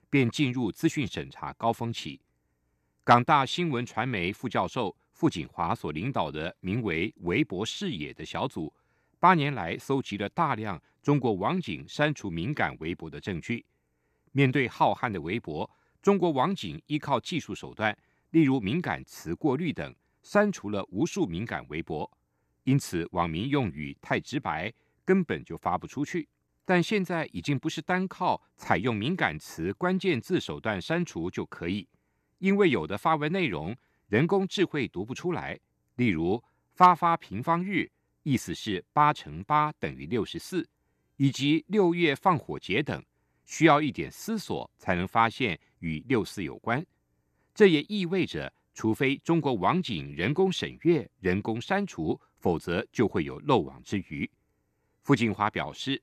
便进入资讯审查高峰期。港大新闻传媒副教授傅景华所领导的名为“微博视野”的小组，八年来搜集了大量中国网警删除敏感微博的证据。面对浩瀚的微博，中国网警依靠技术手段，例如敏感词过滤等，删除了无数敏感微博。因此，网民用语太直白，根本就发不出去。但现在已经不是单靠采用敏感词、关键字手段删除就可以，因为有的发文内容人工智慧读不出来，例如“发发平方日”意思是八乘八等于六十四，以及六月放火节等，需要一点思索才能发现与六四有关。这也意味着，除非中国网警人工审阅、人工删除，否则就会有漏网之鱼。傅静华表示。